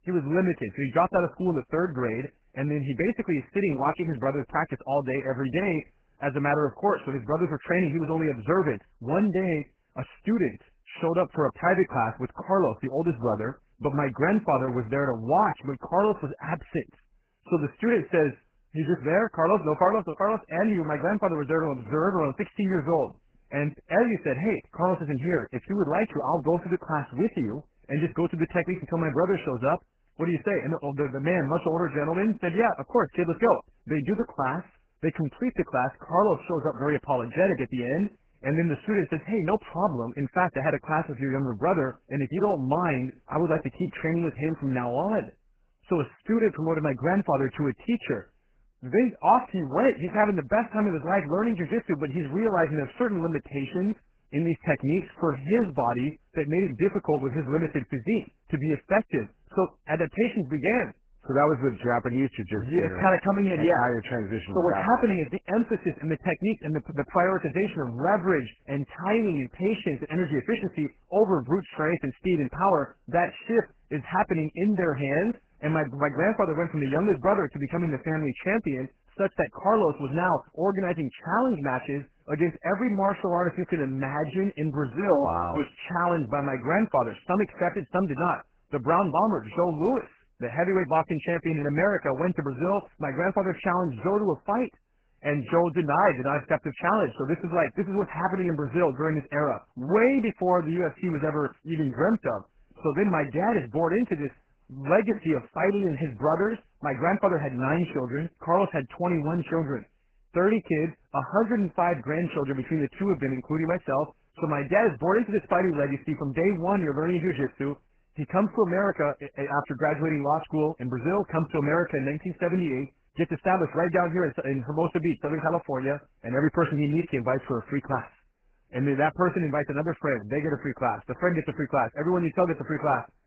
he was limited. So he dropped out of school in the third grade. And then he basically is sitting watching his brother's practice all day, every day. As a matter of course. So his brothers were training. He was only observant. One day, a student showed up for a private class with Carlos, the oldest brother, but my grandfather was there to watch, but Carlos was absent. So the student says, He's just there, Carlos? No, Carlos? No, Carlos? Elio, my grandfather, was there to observe around 16 years old. And Elio said, Hey, Carlos isn't here. If you would like to, I'll go through the class with you and just go through the techniques until my brother shows up. What do you say? And the, the, the man, much older gentleman, said, Yeah, of course, kid, let's go. They do the class. They complete the class. Carlos shows up very apologetic at the end. And then the student says, Hey, no problem. In fact, I had a class with your younger brother. And if you don't mind, I would like to keep training with him from now on. So a student promoted my grandfather to a teacher. Then off he went. He's having the best time of his life learning jujitsu, but he's realizing there's certain limitations in these techniques for his body that made it difficult with his limited physique to be effective. So adaptations began. So that was the Japanese jujitsu. It's kind of coming in. And yes, now you're transitioning. So back what's happening there. is the emphasis and the techniques and the, the prioritization of leverage and timing and patience and energy efficiency over brute strength and speed and power. That shift is happening in their hands. And my my grandfather went from the youngest brother to becoming the family champion. Such that Carlos was now organizing challenge matches against every martial artist you can imagine in Brazil. Wow. was challenged by my grandfather. Some accepted, some did not. The Brown Bomber, Joe Lewis, the heavyweight boxing champion in America, went to Brazil. My grandfather challenged Joe to a fight, and Joe denied, did not accept the challenge. So this is like, this is what's happening in Brazil during this era, way before the UFC was ever even dreamt of. So then my dad is born into this legacy of fighting and his brothers. My grandfather had nine children. Carlos had 21 children, 30 kids, 105 grandchildren between the two of them, including myself. So my dad is born into this fighting legacy from day one, you're learning jiu-jitsu. He comes to America after graduating law school in Brazil, comes to America in 1978, gets established right down here in, in Hermosa Beach, Southern California, and every person he meets, he invites for a free class. And then that person invites another friend, they get a free class, the friend gets a free class, everyone you tell gets a free class.